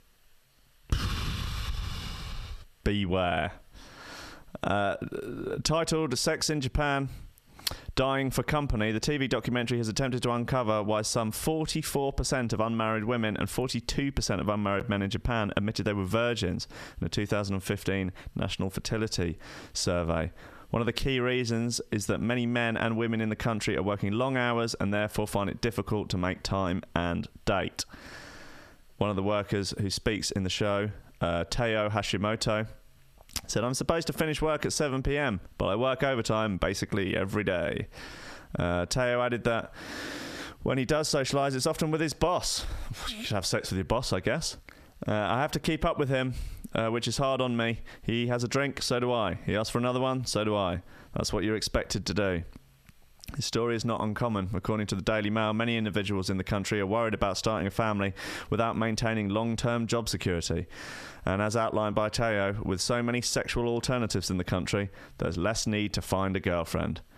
Beware. Uh, titled Sex in Japan dying for company the tv documentary has attempted to uncover why some 44% of unmarried women and 42% of unmarried men in japan admitted they were virgins in a 2015 national fertility survey one of the key reasons is that many men and women in the country are working long hours and therefore find it difficult to make time and date one of the workers who speaks in the show uh, teo hashimoto said i'm supposed to finish work at 7 p.m but i work overtime basically every day uh, tao added that when he does socialize it's often with his boss you should have sex with your boss i guess uh, i have to keep up with him uh, which is hard on me he has a drink so do i he asks for another one so do i that's what you're expected to do his story is not uncommon according to the daily mail many individuals in the country are worried about starting a family without maintaining long-term job security. And as outlined by Teo, with so many sexual alternatives in the country, there's less need to find a girlfriend.